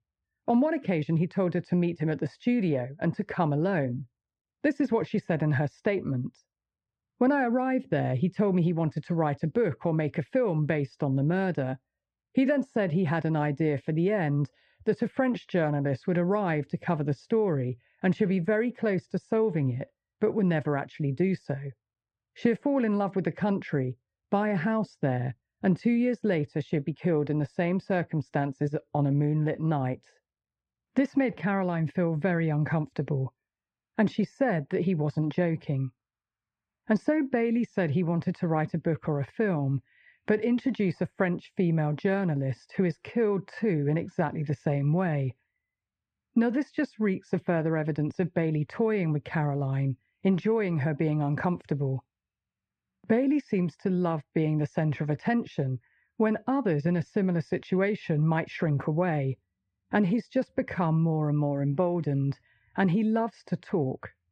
On one occasion, he told her to meet him at the studio and to come alone. This is what she said in her statement When I arrived there, he told me he wanted to write a book or make a film based on the murder. He then said he had an idea for the end that a French journalist would arrive to cover the story and should be very close to solving it, but would never actually do so. She'd fall in love with the country, buy a house there, and two years later she'd be killed in the same circumstances on a moonlit night. This made Caroline feel very uncomfortable, and she said that he wasn't joking. And so Bailey said he wanted to write a book or a film. But introduce a French female journalist who is killed too in exactly the same way. Now, this just reeks of further evidence of Bailey toying with Caroline, enjoying her being uncomfortable. Bailey seems to love being the centre of attention when others in a similar situation might shrink away. And he's just become more and more emboldened, and he loves to talk,